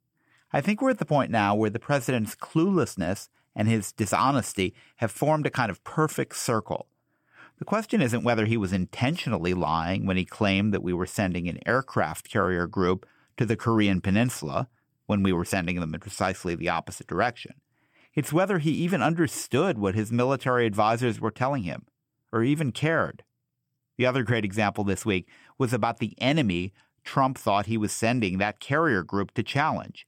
I think we're at the point now where the president's cluelessness and his dishonesty have formed a kind of perfect circle. The question isn't whether he was intentionally lying when he claimed that we were sending an aircraft carrier group to the Korean Peninsula when we were sending them in precisely the opposite direction. It's whether he even understood what his military advisors were telling him, or even cared. The other great example this week was about the enemy Trump thought he was sending that carrier group to challenge.